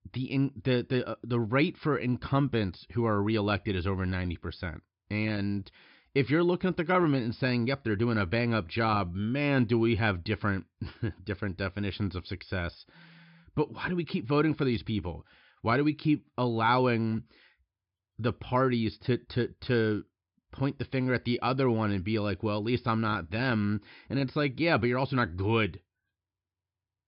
the in, the the uh, the rate for incumbents who are reelected is over 90%. And if you're looking at the government and saying, "Yep, they're doing a bang-up job." Man, do we have different different definitions of success. But why do we keep voting for these people? Why do we keep allowing the parties to to to Point the finger at the other one and be like, well, at least I'm not them. And it's like, yeah, but you're also not good.